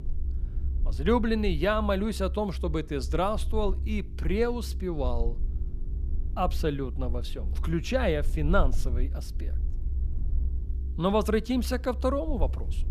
«Возлюбленный, я молюсь о том, чтобы ты здравствовал и преуспевал абсолютно во всем, включая финансовый аспект. Но возвратимся ко второму вопросу.